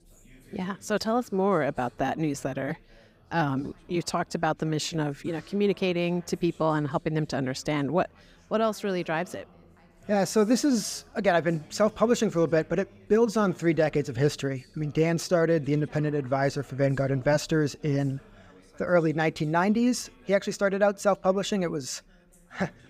Yeah. So, tell us more about that newsletter. Um, you talked about the mission of, you know, communicating to people and helping them to understand what. What else really drives it? Yeah. So this is again. I've been self-publishing for a little bit, but it builds on three decades of history. I mean, Dan started the Independent Advisor for Vanguard Investors in. The early 1990s, he actually started out self-publishing. It was